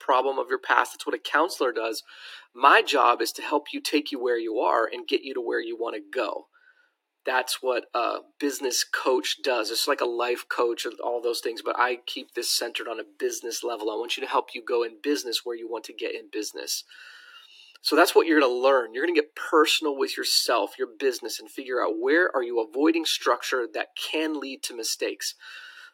of your past. That's what a counselor does. My job is to help you take you where you are and get you to where you want to go. That's what a business coach does. It's like a life coach and all those things, but I keep this centered on a business level. I want you to help you go in business where you want to get in business. So that's what you're going to learn. You're going to get personal with yourself, your business, and figure out where are you avoiding structure that can lead to mistakes.